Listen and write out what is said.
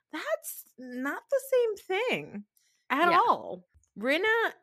that's not the same thing at yeah. all. Rina,